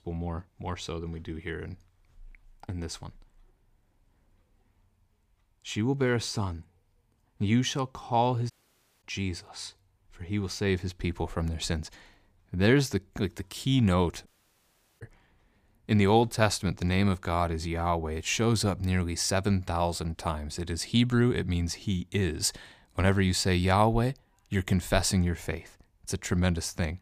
more, more so than we do here in, in this one. She will bear a son. You shall call his Jesus, for he will save his people from their sins. There's the, like, the keynote chapter. In the Old Testament, the name of God is Yahweh. It shows up nearly 7,000 times. It is Hebrew, it means he is. Whenever you say Yahweh, you're confessing your faith. It's a tremendous thing.